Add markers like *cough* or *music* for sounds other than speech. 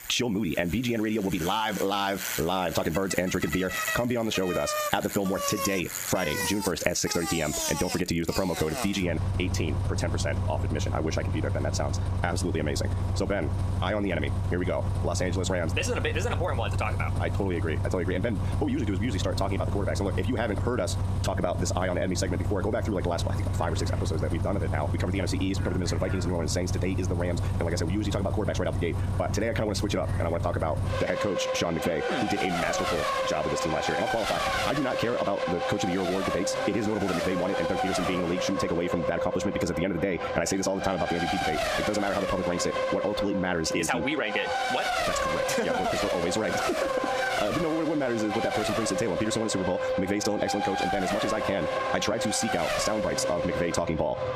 Chill Moody and BGN Radio will be live, live, live, talking birds and drinking beer. Come be on the show with us at the Fillmore today, Friday, June 1st at 6:30 p.m. and don't forget to use the promo code BGN18 for 10% off admission. I wish I could be there, Ben. That sounds absolutely amazing. So, Ben, eye on the enemy. Here we go. Los Angeles Rams. This is, an a bit, this is an important one to talk about. I totally agree. I totally agree. And Ben, what we usually do is we usually start talking about the quarterbacks. And look, if you haven't heard us talk about this "eye on the enemy" segment before, go back through like the last well, I think like five or six episodes that we've done of it. Now we covered the NFC East, we covered the Minnesota Vikings and New Orleans Saints. Today is the Rams, and like I said, we usually talk about quarterbacks right out the gate. But today, I kind of want to switch it up, and I want to talk about. The head coach, Sean McVay, mm. who did a masterful job with this team last year. And I'll qualify. I do not care about the coach of the year award debates. It is notable that McVay won it and Doug Peterson being in the league shouldn't take away from that accomplishment because at the end of the day, and I say this all the time about the MVP debate, it doesn't matter how the public ranks it. What ultimately matters is, is how you- we rank it. What? That's correct. Yeah, because we're, *laughs* we're always right. *laughs* uh, but no, what, what matters is what that person brings to the table. And Peterson won a Super Bowl. McVeigh is still an excellent coach. And Ben, as much as I can, I try to seek out sound bites of McVeigh talking ball